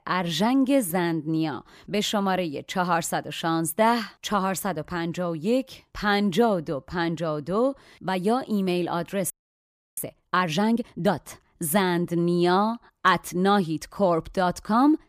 ارژنگ زندنیا به شماره 416 451 5252 52 و یا ایمیل آدرس ارژنگ.زندنیا@ناهیدکرب.کام